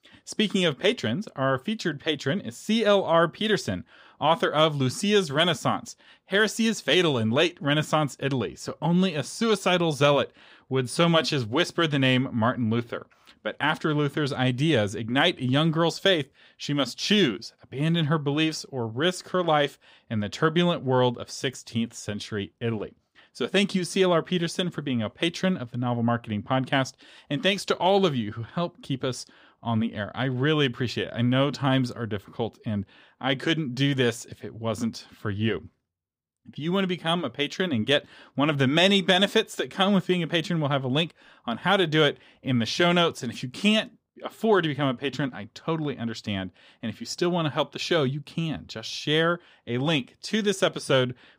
Speaking of patrons, our featured patron is C.L.R. Peterson, author of Lucia's Renaissance. Heresy is fatal in late Renaissance Italy, so only a suicidal zealot would so much as whisper the name Martin Luther. But after Luther's ideas ignite a young girl's faith, she must choose, abandon her beliefs, or risk her life in the turbulent world of 16th century Italy. So, thank you, CLR Peterson, for being a patron of the Novel Marketing Podcast. And thanks to all of you who help keep us on the air. I really appreciate it. I know times are difficult, and I couldn't do this if it wasn't for you. If you want to become a patron and get one of the many benefits that come with being a patron, we'll have a link on how to do it in the show notes. And if you can't afford to become a patron, I totally understand. And if you still want to help the show, you can just share a link to this episode